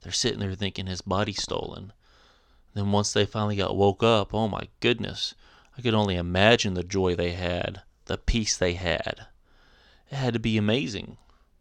They're sitting there thinking his body's stolen. Then once they finally got woke up, oh my goodness, I could only imagine the joy they had. The peace they had. It had to be amazing.